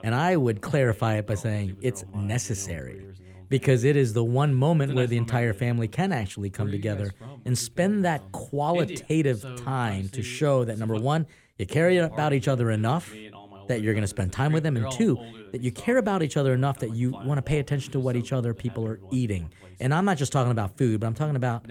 and I would clarify it by saying it's necessary because it is the one moment where the entire family can actually come together and spend that qualitative time to show that number 1 you care about each other enough that you're going to spend time with them and two that you care about each other enough that you want to pay attention to what each other people are eating. And I'm not just talking about food, but I'm talking about